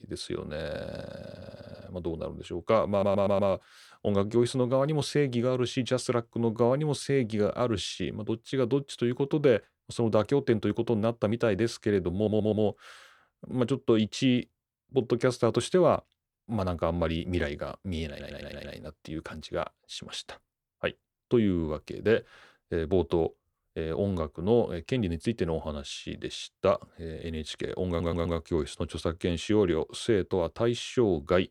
ですよね。まあ、どうなるんでしょうか。まあ音楽教室の側にも正義があるしジャスラックの側にも正義があるし、まあ、どっちがどっちということでその妥協点ということになったみたいですけれども、まあ、ちょっと一ポッドキャスターとしてはまあなんかあんまり未来が見えないなっていう感じがしました。はい、というわけで、えー、冒頭、えー、音楽の権利についてのお話でした「えー、NHK 音楽教室の著作権使用料生徒は対象外